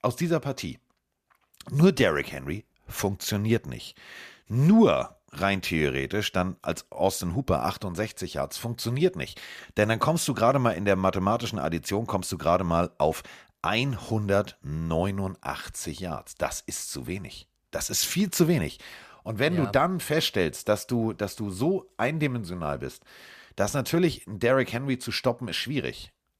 aus dieser Partie. Nur Derrick Henry funktioniert nicht. Nur rein theoretisch, dann als Austin Hooper 68 Yards funktioniert nicht. Denn dann kommst du gerade mal in der mathematischen Addition, kommst du gerade mal auf 189 Yards. Das ist zu wenig. Das ist viel zu wenig. Und wenn ja. du dann feststellst, dass du, dass du so eindimensional bist, dass natürlich Derrick Henry zu stoppen ist schwierig,